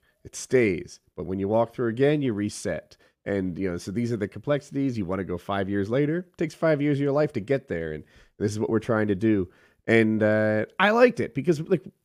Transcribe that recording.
it stays, but when you walk through again, you reset, and you know. So these are the complexities. You want to go five years later? It takes five years of your life to get there, and this is what we're trying to do. And uh, I liked it because,